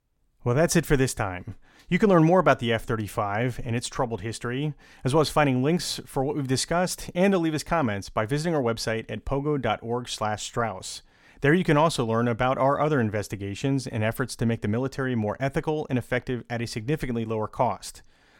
well that's it for this time you can learn more about the f-35 and its troubled history as well as finding links for what we've discussed and to leave us comments by visiting our website at pogo.org slash strauss there you can also learn about our other investigations and efforts to make the military more ethical and effective at a significantly lower cost